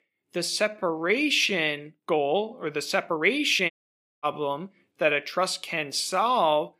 the separation goal or the separation problem that a trust can solve